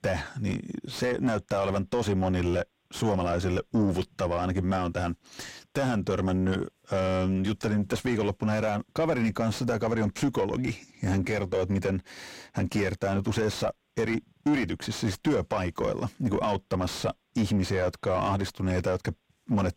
niin se näyttää olevan tosi monille suomalaisille uuvuttavaa. Ainakin mä oon tähän, tähän törmännyt. Ö, juttelin nyt tässä viikonloppuna erään kaverin kanssa, tämä kaveri on psykologi ja hän kertoo, että miten hän kiertää nyt useissa eri yrityksissä, siis työpaikoilla, niin kuin auttamassa ihmisiä, jotka on ahdistuneita, jotka